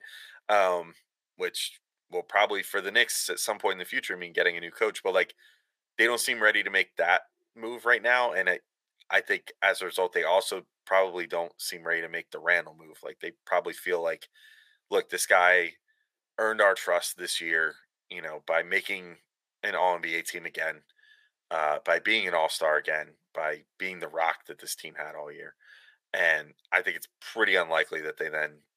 Um, Which will probably for the Knicks at some point in the future mean getting a new coach. But like they don't seem ready to make that move right now, and I I think as a result they also probably don't seem ready to make the Randall move. Like they probably feel like, look, this guy earned our trust this year you know by making an all-nba team again uh by being an all-star again by being the rock that this team had all year and i think it's pretty unlikely that they then